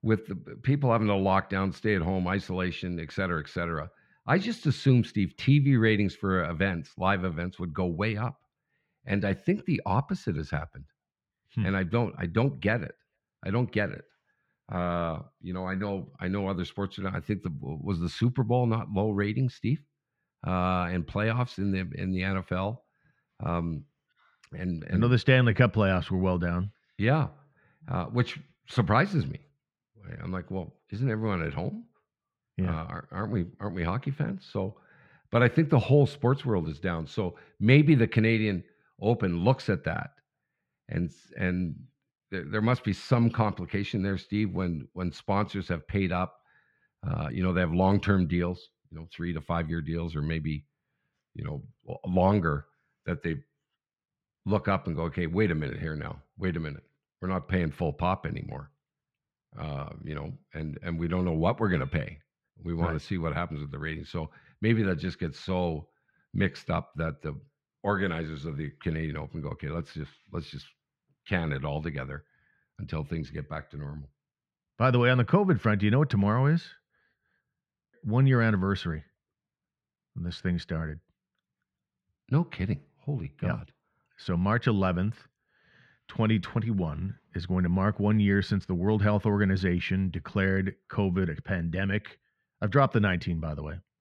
with the people having to lockdown, stay at home, isolation, et cetera, et cetera. I just assumed Steve TV ratings for events, live events, would go way up, and I think the opposite has happened. Hmm. And I don't, I don't get it. I don't get it. Uh, you know, I know I know other sports are know, I think the was the Super Bowl not low rating, Steve? Uh, and playoffs in the in the NFL. Um and, and I know the Stanley Cup playoffs were well down. Yeah. Uh, which surprises me. I'm like, well, isn't everyone at home? Yeah. Uh, aren't we aren't we hockey fans? So but I think the whole sports world is down. So maybe the Canadian Open looks at that and and there must be some complication there, Steve, when, when sponsors have paid up, uh, you know, they have long-term deals, you know, three to five year deals, or maybe, you know, longer that they look up and go, okay, wait a minute here. Now, wait a minute. We're not paying full pop anymore. Uh, you know, and, and we don't know what we're going to pay. We want right. to see what happens with the rating. So maybe that just gets so mixed up that the organizers of the Canadian open go, okay, let's just, let's just, can it all together until things get back to normal by the way on the covid front do you know what tomorrow is one year anniversary when this thing started no kidding holy god yeah. so march 11th 2021 is going to mark one year since the world health organization declared covid a pandemic i've dropped the 19 by the way